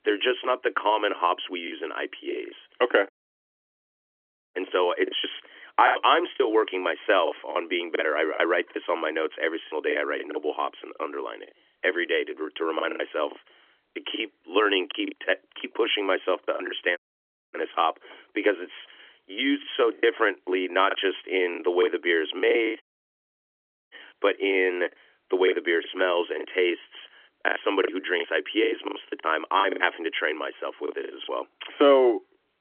just not the common hops we use in IPAs. Okay, and so it's just—I'm—I'm I'm still working myself on being better. I, I write this on my notes every single day. I write noble hops and underline it every day to to remind myself to keep learning, keep te- keep pushing myself to understand this hop because it's used so differently—not just in the way the beer is made, but in the way the beer smells and tastes. As somebody who drinks IPAs most of the time, I'm having to train myself with this as well. So,